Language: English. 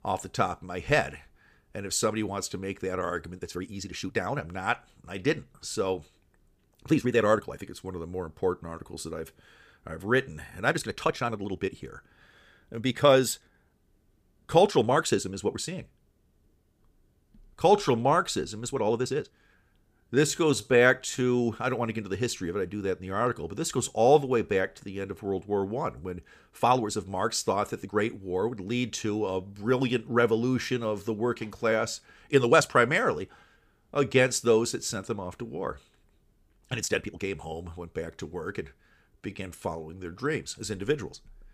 off the top of my head. And if somebody wants to make that argument, that's very easy to shoot down. I'm not. I didn't. So, please read that article. I think it's one of the more important articles that I've, I've written. And I'm just going to touch on it a little bit here, because cultural Marxism is what we're seeing. Cultural Marxism is what all of this is. This goes back to I don't want to get into the history of it I do that in the article but this goes all the way back to the end of World War 1 when followers of Marx thought that the great war would lead to a brilliant revolution of the working class in the west primarily against those that sent them off to war and instead people came home went back to work and began following their dreams as individuals